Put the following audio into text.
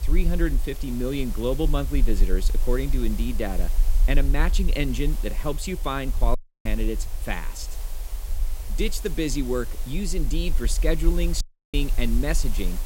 million global monthly visitors, according to Indeed data, and a matching engine that helps you find quality candidates fast. Ditch the busy work, use Indeed for scheduling, screening, and messaging